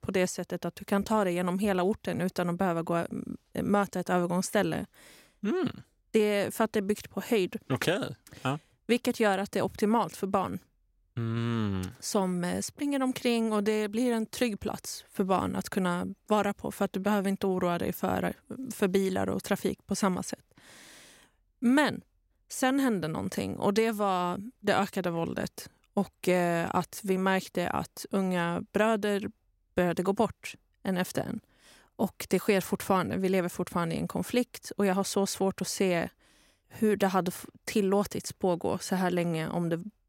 på det sättet att du kan ta dig genom hela orten utan att behöva gå, möta ett övergångsställe. Mm. Det är för att det är byggt på höjd. Okay. Ja. Vilket gör att det är optimalt för barn mm. som eh, springer omkring och det blir en trygg plats för barn att kunna vara på. För att du behöver inte oroa dig för, för bilar och trafik på samma sätt. Men Sen hände någonting och det var det ökade våldet och att vi märkte att unga bröder började gå bort, en efter en. Och det sker fortfarande, Vi lever fortfarande i en konflikt och jag har så svårt att se hur det hade tillåtits pågå så här länge om det